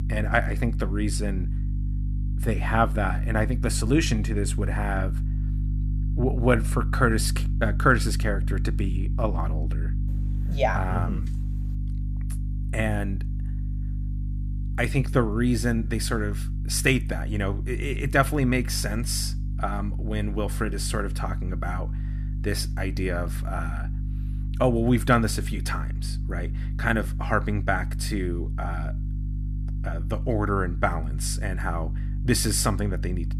And I, I think the reason they have that, and I think the solution to this would have would for Curtis, uh, Curtis's character to be a lot older. Yeah. Um, and i think the reason they sort of state that you know it, it definitely makes sense um, when wilfred is sort of talking about this idea of uh oh well we've done this a few times right kind of harping back to uh, uh, the order and balance and how this is something that they need